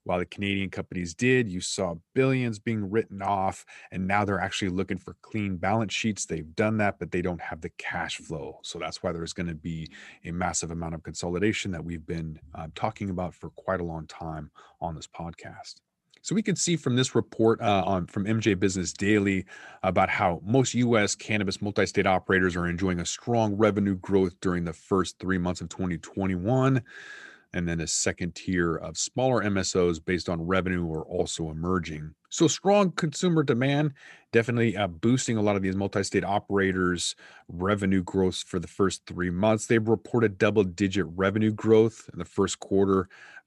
While the Canadian companies did, you saw billions being written off. And now they're actually looking for clean balance sheets. They've done that, but they don't have the cash flow. So that's why there's going to be a massive amount of consolidation that we've been uh, talking about for quite a long time on this podcast. So we can see from this report uh, on from MJ Business Daily about how most U.S. cannabis multi-state operators are enjoying a strong revenue growth during the first three months of 2021, and then a second tier of smaller MSOs based on revenue are also emerging. So strong consumer demand definitely uh, boosting a lot of these multi-state operators' revenue growth for the first three months. They've reported double-digit revenue growth in the first quarter